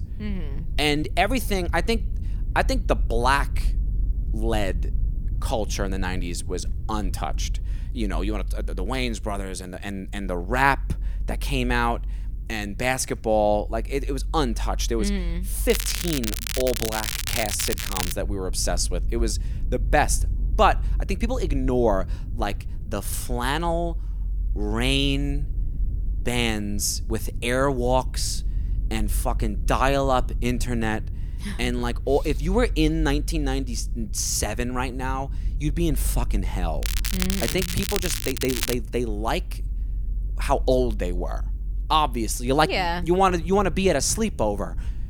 And everything I think I think the black led culture in the nineties was untouched you know you want to, uh, the Wayne's brothers and the, and, and the rap that came out and basketball like it, it was untouched there was mm. 15 all black cast sitcoms that we were obsessed with it was the best but i think people ignore like the flannel rain bands with airwalks and fucking dial up internet and like all, if you were in 1997 right now you'd be in fucking hell Mm-hmm. I think people just, they, they, they, they like how old they were. Obviously. You like, yeah. you want to you be at a sleepover